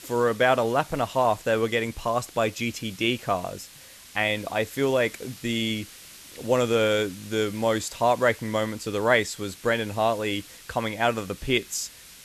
for about a lap and a half they were getting passed by GTD cars, and I feel like the one of the, the most heartbreaking moments of the race was Brendan Hartley coming out of the pits